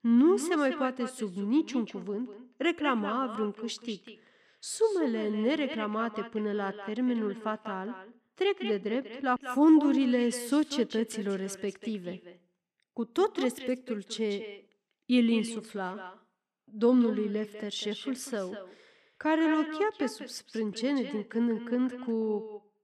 nu se mai poate sub niciun cuvânt reclama vreun câștig. Sumele nereclamate până la termenul fatal trec de drept la fondurile societăților respective. Cu tot respectul ce el insufla domnului Lefter, șeful său care lochia pe sub sprâncene din când în când cu